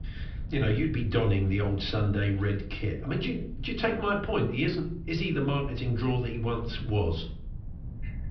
you know you'd be donning the old sunday red kit i mean do you, do you take my point he isn't is he the marketing draw that he once was